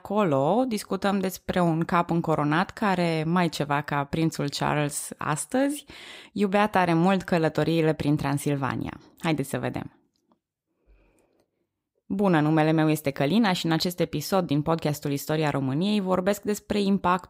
discutăm despre un cap încoronat care, mai ceva ca prințul Charles astăzi, iubea tare mult călătoriile prin Transilvania. Haideți să vedem! Bună, numele meu este Călina și în acest episod din podcastul Istoria României vorbesc despre